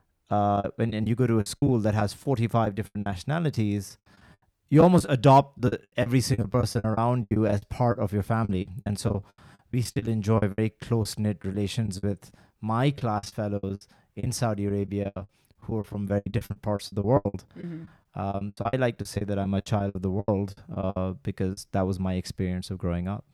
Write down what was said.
uh, and and you go to a school that has forty five different nationalities, you almost adopt the every single person around you as part of your family, and so we still enjoy very close knit relations with my class fellows in Saudi Arabia who are from very different parts of the world. Mm-hmm. Um, so I like to say that I'm a child of the world uh, because that was my experience of growing up.